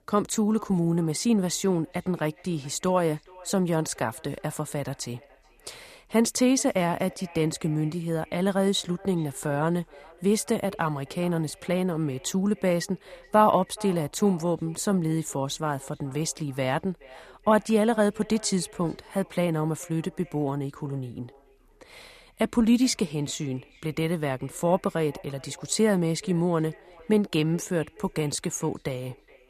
kom Tule Kommune med sin version af den rigtige historie, som Jørgen Skafte er forfatter til. Hans tese er, at de danske myndigheder allerede i slutningen af 40'erne vidste, at amerikanernes planer med Tulebasen var at opstille atomvåben som led i forsvaret for den vestlige verden, og at de allerede på det tidspunkt havde planer om at flytte beboerne i kolonien. Af politiske hensyn blev dette hverken forberedt eller diskuteret med Eskimoerne, men gennemført på ganske få dage.